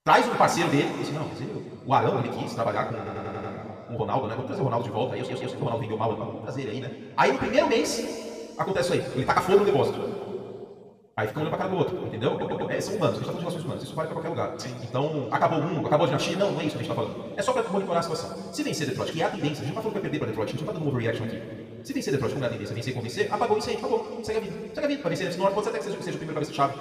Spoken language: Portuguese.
traz um parceiro dele. fala assim: não, mas ele, o Arão, ele quis trabalhar com, com o Ronaldo, né? Vamos trazer o Ronaldo de volta aí. Eu sei que o Ronaldo vendeu mal ano passado, mas vamos trazer ele aí, né? Aí no primeiro mês acontece isso aí: ele taca fogo no depósito. Aí ficam olhando para a cara do outro, entendeu? É, são humanos, a gente está falando de relações humanas, isso vale para qualquer lugar. Sim. Então, Sim. acabou o mundo, acabou a dinastia? Não, não é isso que a gente está falando. É só para monitorar a situação. Se vencer Detroit, que é a tendência, a gente não está falando que vai perder para Detroit, a gente não está dando um overreaction aqui. Se vencer Detroit, como é a tendência, vencer e convencer, apagou o incêndio, acabou. Segue a vida. Segue a vida, vai vencer a NFC North, pode ser até que seja o primeiro cabeça-chave